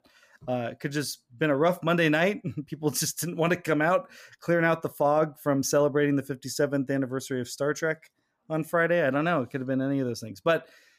uh, could just been a rough Monday night people just didn't want to come out clearing out the fog from celebrating the 57th anniversary of Star Trek on friday i don't know it could have been any of those things but